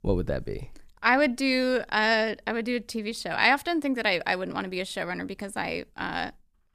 What would that be? I would do a I would do a TV show. I often think that I, I wouldn't want to be a showrunner because I, uh,